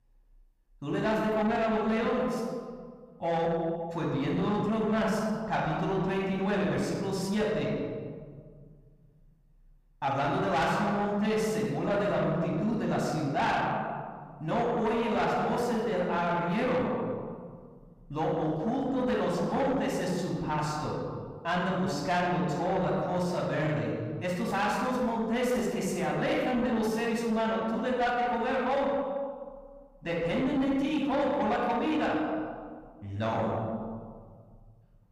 ¿Tú le das de comer a los leones? O, oh, pues, viendo otros más, capítulo 39, versículo 7. Hablando del asno montés, se burla de la multitud de la ciudad. No oye las voces del arriero. Lo oculto de los montes es su pasto. Anda buscando toda cosa verde. Estos asnos monteses que se alejan de los seres humanos, tú les das de comer, Job. Dependen de ti, Job, por la comida. No.